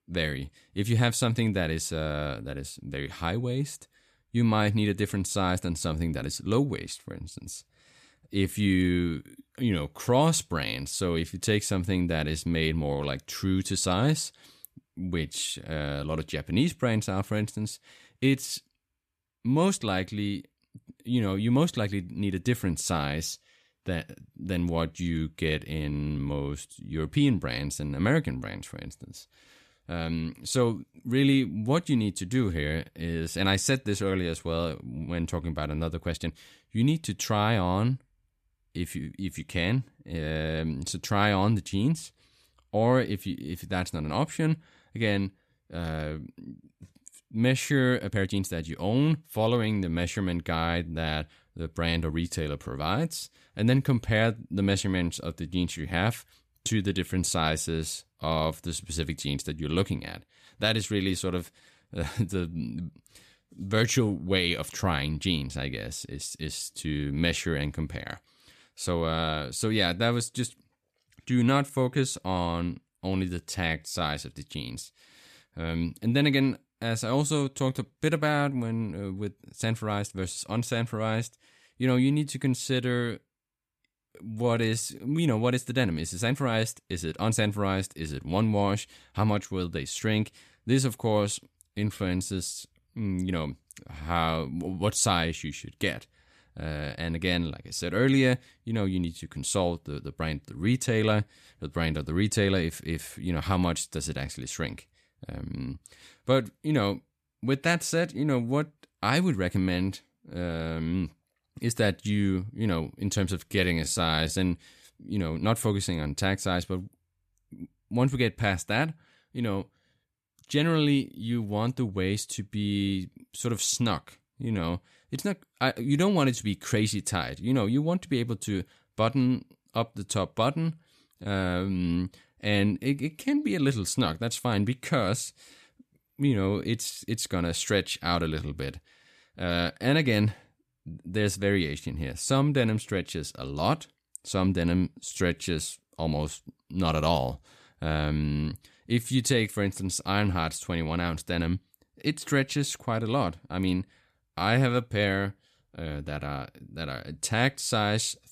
Vary. If you have something that is, uh, that is very high waist, you might need a different size than something that is low waist, for instance. If you you know cross brand, so if you take something that is made more like true to size, which uh, a lot of Japanese brands are, for instance, it's most likely you know you most likely need a different size. Than what you get in most European brands and American brands, for instance. Um, so really, what you need to do here is, and I said this earlier as well when talking about another question, you need to try on, if you if you can, um, to try on the jeans, or if you, if that's not an option, again. Uh, Measure a pair of jeans that you own following the measurement guide that the brand or retailer provides, and then compare the measurements of the jeans you have to the different sizes of the specific jeans that you're looking at. That is really sort of uh, the virtual way of trying jeans, I guess, is is to measure and compare. So, uh, so yeah, that was just. Do not focus on only the tag size of the jeans, um, and then again. As I also talked a bit about when uh, with sanforized versus unsanforized, you know you need to consider what is you know what is the denim is it sanforized is it unsanforized is it one wash how much will they shrink this of course influences you know how w- what size you should get uh, and again like I said earlier you know you need to consult the, the brand the retailer the brand of the retailer if if you know how much does it actually shrink um, but you know. With that said, you know what I would recommend um, is that you, you know, in terms of getting a size, and you know, not focusing on tag size, but once we get past that, you know, generally you want the waist to be sort of snug. You know, it's not; I, you don't want it to be crazy tight. You know, you want to be able to button up the top button, um, and it, it can be a little snug. That's fine because. You know, it's it's gonna stretch out a little bit, uh, and again, there's variation here. Some denim stretches a lot. Some denim stretches almost not at all. Um, if you take, for instance, Ironheart's 21 ounce denim, it stretches quite a lot. I mean, I have a pair uh, that are that are tagged size